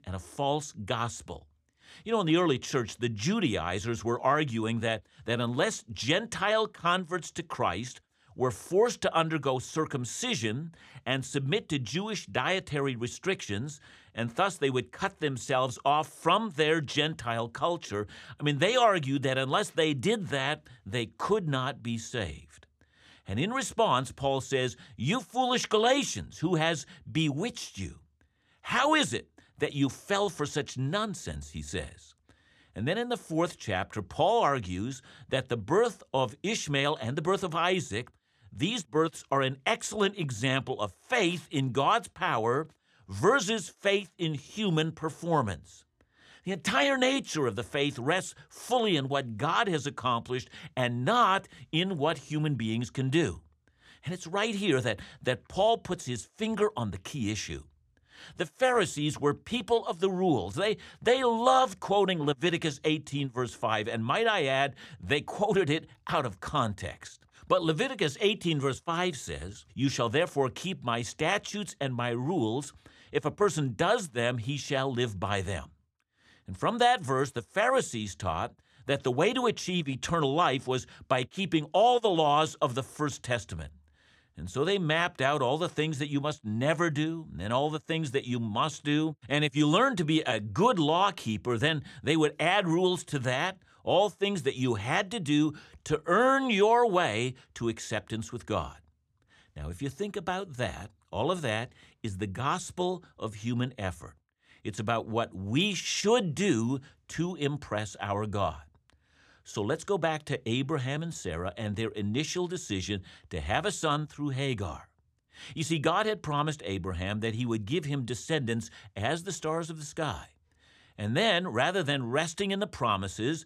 and a false gospel. You know, in the early church, the Judaizers were arguing that, that unless Gentile converts to Christ were forced to undergo circumcision and submit to Jewish dietary restrictions, and thus they would cut themselves off from their Gentile culture. I mean, they argued that unless they did that, they could not be saved. And in response, Paul says, You foolish Galatians, who has bewitched you? How is it that you fell for such nonsense? He says. And then in the fourth chapter, Paul argues that the birth of Ishmael and the birth of Isaac these births are an excellent example of faith in God's power versus faith in human performance. The entire nature of the faith rests fully in what God has accomplished and not in what human beings can do. And it's right here that, that Paul puts his finger on the key issue. The Pharisees were people of the rules. they They loved quoting Leviticus eighteen verse five. And might I add, they quoted it out of context. But Leviticus eighteen verse five says, "You shall therefore keep my statutes and my rules. If a person does them, he shall live by them." And from that verse, the Pharisees taught that the way to achieve eternal life was by keeping all the laws of the First Testament. And so they mapped out all the things that you must never do and all the things that you must do. And if you learn to be a good law keeper, then they would add rules to that, all things that you had to do to earn your way to acceptance with God. Now, if you think about that, all of that is the gospel of human effort. It's about what we should do to impress our God. So let's go back to Abraham and Sarah and their initial decision to have a son through Hagar. You see, God had promised Abraham that he would give him descendants as the stars of the sky. And then, rather than resting in the promises,